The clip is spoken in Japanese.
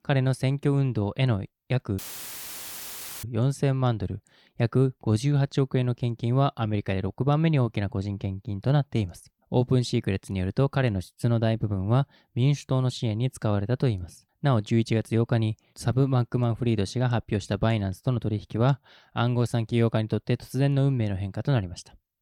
彼の選挙運動への約4000万ドル、約58億円の献金はアメリカで6番目に大きな個人献金となっています。オープンシークレッツによると彼の質の大部分は民主党の支援に使われたといいます。なお11月8日にサブ・マックマンフリード氏が発表したバイナンスとの取引は暗号産企業家にとって突然の運命の変化となりました